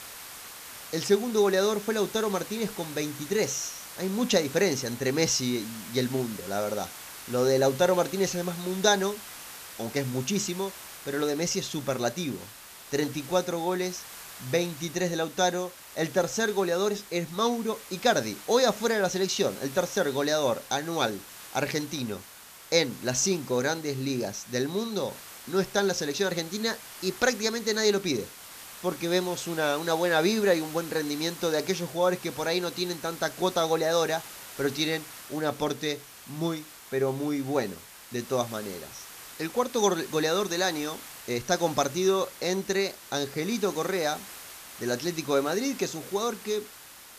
El segundo goleador fue Lautaro Martínez con 23. Hay mucha diferencia entre Messi y el mundo, la verdad. Lo de Lautaro Martínez es más mundano, aunque es muchísimo, pero lo de Messi es superlativo. 34 goles, 23 de Lautaro. El tercer goleador es Mauro Icardi. Hoy afuera de la selección, el tercer goleador anual argentino en las cinco grandes ligas del mundo no está en la selección argentina y prácticamente nadie lo pide porque vemos una, una buena vibra y un buen rendimiento de aquellos jugadores que por ahí no tienen tanta cuota goleadora, pero tienen un aporte muy, pero muy bueno, de todas maneras. El cuarto goleador del año está compartido entre Angelito Correa, del Atlético de Madrid, que es un jugador que